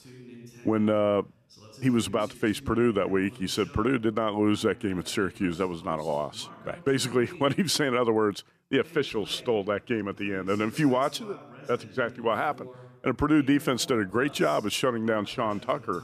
when uh, he was about to face Purdue that week, he said, Purdue did not lose that game at Syracuse. That was not a loss. Right. Basically, what he was saying, in other words, the officials stole that game at the end. And if you watch it, that's exactly what happened. And a Purdue defense did a great job of shutting down Sean Tucker